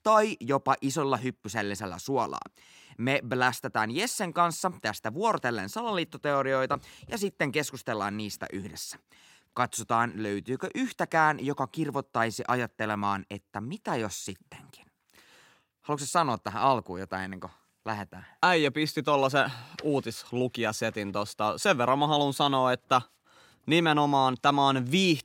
tai jopa isolla hyppysellisellä suolaa. Me blästetään Jessen kanssa tästä vuorotellen salaliittoteorioita ja sitten keskustellaan niistä yhdessä. Katsotaan, löytyykö yhtäkään, joka kirvottaisi ajattelemaan, että mitä jos sittenkin. Haluatko sä sanoa tähän alkuun jotain ennen niin kuin lähdetään? Äijä pisti tollasen uutislukijasetin tosta. Sen verran mä haluan sanoa, että nimenomaan tämä on